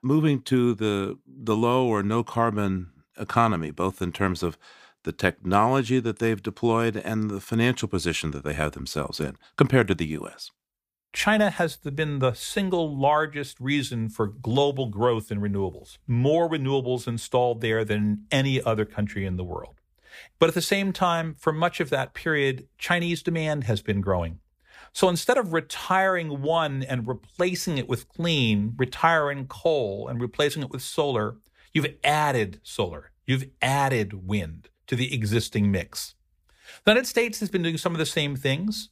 moving to the, the low or no carbon economy, both in terms of the technology that they've deployed and the financial position that they have themselves in compared to the U.S.? China has been the single largest reason for global growth in renewables, more renewables installed there than any other country in the world. But at the same time, for much of that period, Chinese demand has been growing. So instead of retiring one and replacing it with clean, retiring coal and replacing it with solar, you've added solar. You've added wind to the existing mix. The United States has been doing some of the same things,